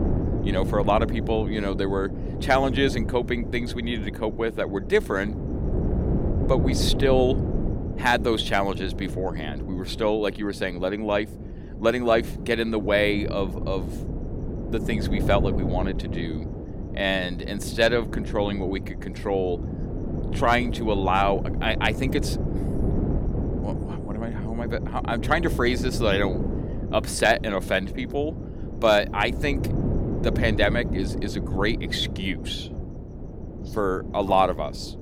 You know, for a lot of people, you know, there were challenges and coping things we needed to cope with that were different, but we still had those challenges beforehand. We were still, like you were saying, letting life letting life get in the way of of the things we felt like we wanted to do. And instead of controlling what we could control Trying to allow, I, I think it's. What, what am I? How am I? How, I'm trying to phrase this so that I don't upset and offend people, but I think the pandemic is is a great excuse for a lot of us,